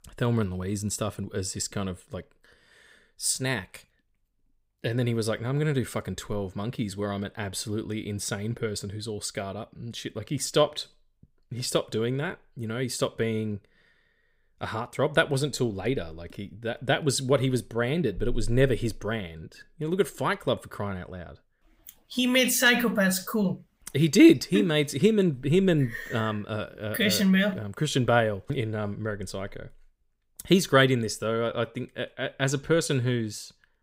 Thelma and Louise and stuff and as this kind of like snack, and then he was like, no, I'm going to do fucking Twelve Monkeys where I'm an absolutely insane person who's all scarred up and shit. Like he stopped. He stopped doing that, you know. He stopped being a heartthrob. That wasn't till later. Like he, that that was what he was branded, but it was never his brand. You know, look at Fight Club for crying out loud. He made psychopaths cool. He did. He made him and him and um, uh, uh, Christian Bale. Uh, um, Christian Bale in um, American Psycho. He's great in this, though. I, I think uh, as a person who's